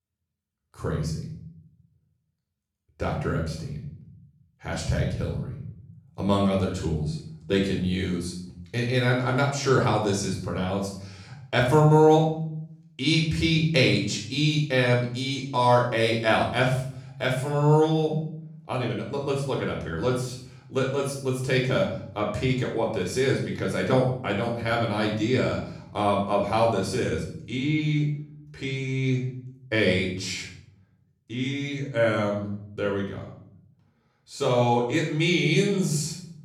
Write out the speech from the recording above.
Crazy. Dr. Epstein, hashtag Hillary, among other tools, they can use. And, and I'm, I'm not sure how this is pronounced. Ephemeral E-P-H E-M-E-R-A-L. F ephemeral? I don't even know. Let, let's look it up here. Let's. Let, let's let's take a, a peek at what this is because I don't I don't have an idea um, of how this is e p h e m There we go. So it means